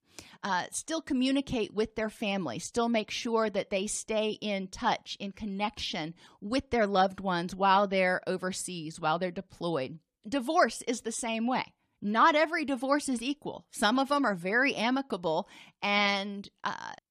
uh, still communicate with their family, still make sure that they stay in touch, in connection with their loved ones while they're overseas, while they're deployed. Divorce is the same way. Not every divorce is equal. Some of them are very amicable, and uh,